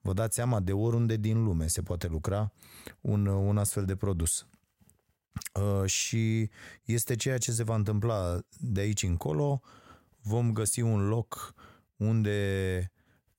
Vă dați seama de oriunde din lume se poate lucra un, un astfel de produs. Uh, și este ceea ce se va întâmpla de aici încolo. Vom găsi un loc unde, uh,